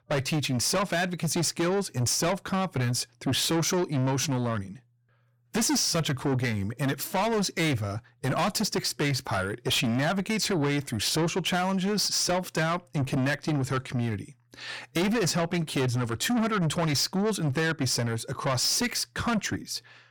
by teaching self-advocacy skills and self-confidence through social emotional learning this is such a cool game and it follows ava an autistic space pirate as she navigates her way through social challenges self-doubt and connecting with her community Ava is helping kids in over 220 schools and therapy centers across 6 countries